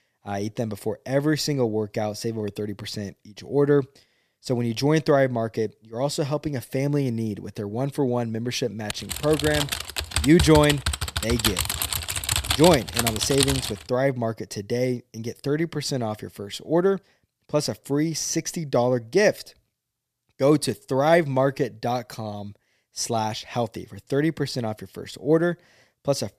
I eat them before every single workout, save over 30% each order. So when you join Thrive Market, you're also helping a family in need with their one-for-one membership matching program. You join, they give. Join and on the savings with Thrive Market today and get 30% off your first order plus a free $60 gift, go to thrivemarket.com slash healthy for 30% off your first order, plus a